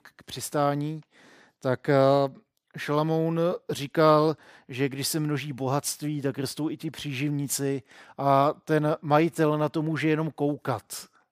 k přistání, tak. Šalamoun říkal, že když se množí bohatství, tak rostou i ti příživníci a ten majitel na to může jenom koukat.